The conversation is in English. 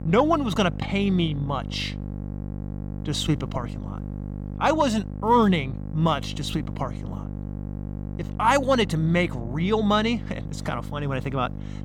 No one was going to pay me much to sweep a parking lot, I wasn't earning much to sweep a parking lot. If I wanted to make real money, and it's kind of funny when I think about